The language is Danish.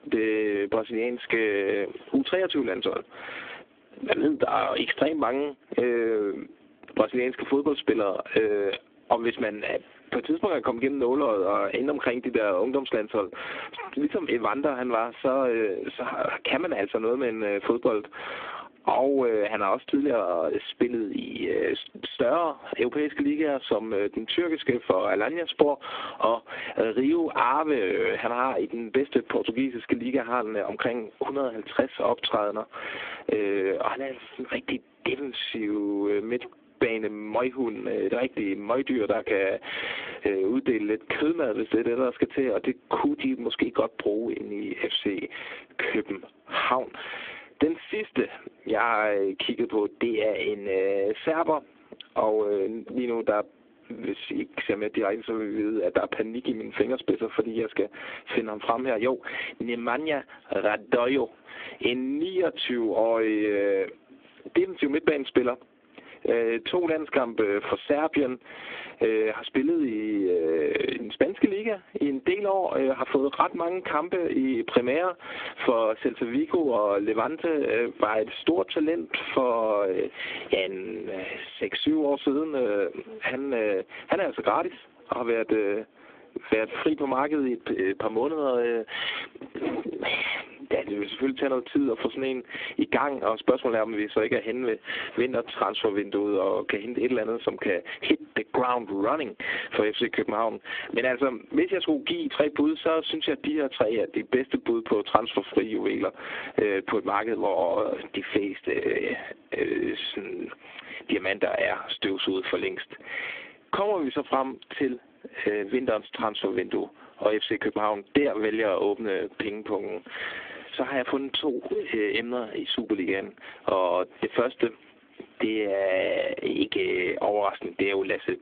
det brasilianske U-23-landshold. Man ved, der er ekstremt mange ø, brasilianske fodboldspillere, ø, og hvis man på et tidspunkt at komme og ind omkring de der ungdomslandshold. Ligesom Evander han var, så, så kan man altså noget med en fodbold. Og øh, han har også tidligere spillet i øh, større europæiske ligaer, som øh, den tyrkiske for Alanya Spor, og øh, Rio Ave. Øh, han har i den bedste portugisiske liga, har den øh, omkring 150 optrædende. Øh, og han er altså sådan en rigtig defensiv øh, midtbane møghund, øh, et rigtig møgdyr, der kan uddele lidt kødmad, hvis det er det, der skal til, og det kunne de måske godt bruge inde i FC København. Den sidste, jeg har kigget på, det er en øh, serber, og øh, lige nu, der hvis I ikke ser med direkte, så vil I vide, at der er panik i mine fingerspidser, fordi jeg skal finde ham frem her. Jo, Nemanja Radojo, en 29-årig øh, defensiv midtbanespiller. Øh, to landskampe for Serbien Øh, har spillet i øh, en spanske liga i en del år. Øh, har fået ret mange kampe i primære for Celta Vigo og Levante. Øh, var et stort talent for øh, ja, en, øh, 6-7 år siden. Øh, han, øh, han er altså gratis og har været, øh, været fri på markedet i et, p- et par måneder øh, øh, Ja, det vil selvfølgelig tage noget tid at få sådan en i gang, og spørgsmålet er, om vi så ikke er henne ved vintertransfervinduet, og kan hente et eller andet, som kan hit the ground running for FC København. Men altså, hvis jeg skulle give tre bud, så synes jeg, at de her tre er de bedste bud på transferfri juveler øh, på et marked, hvor de fleste øh, øh, sådan, diamanter er støvsude for længst. Kommer vi så frem til øh, vinterens transfervindue, og FC København der vælger at åbne pengepungen så har jeg fundet to øh, emner i Superligaen. Og det første, det er ikke øh, overraskende, det er jo Lasse